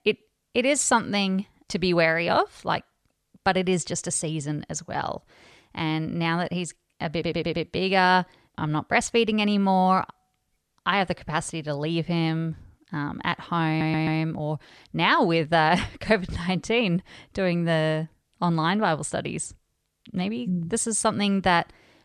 it it is something to be wary of, like, but it is just a season as well. And now that he's a bit bigger. I'm not breastfeeding anymore. I have the capacity to leave him um, at home, or now with uh, COVID 19, doing the online Bible studies. Maybe mm-hmm. this is something that